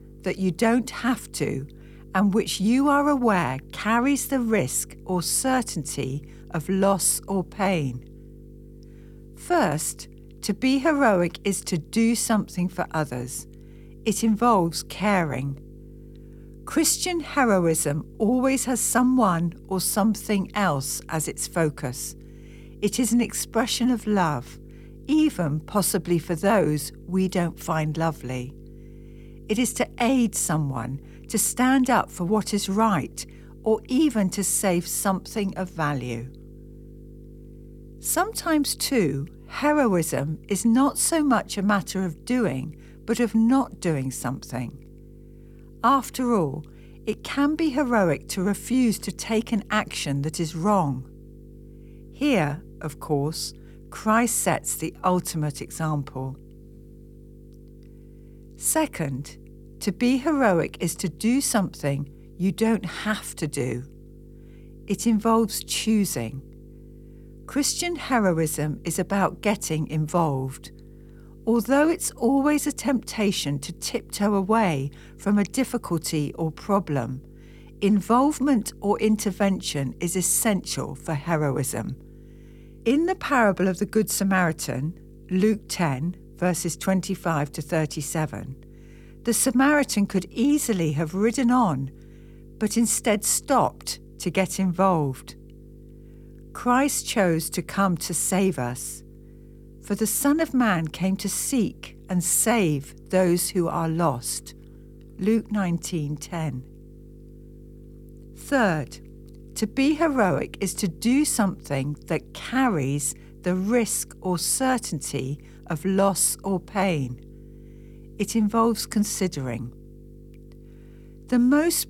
that you don't have to and which you are aware carries the risk or certainty of loss or pain. First, to be heroic is to do something for others. It involves caring. Christian heroism always has someone or something else as its focus. It is an expression of love. Even possibly for those we don't find lovely. It is to aid someone, to stand up for what is right, or even to save something of value. Sometimes, too, heroism is not so much a matter of doing, but of not doing something. After all, it can be heroic to refuse to take an action that is wrong. Here, of course, Christ sets the ultimate example. Second, to be heroic is to do something you don't have to do. It involves choosing. Christian heroism is about getting involved. Although it's always a temptation to tiptoe away from a difficulty or problem, involvement or intervention is essential for heroism. In the parable of the Good Samaritan, Luke 10, verses 25 to 37, the Samaritan could easily have ridden on, but instead stopped to get involved. Christ chose to come to save us, for the Son of Man came to seek and save those who are lost. Luke 19:10. Third. To be heroic is to do something that carries the risk or certainty of loss or pain. It involves considering. The most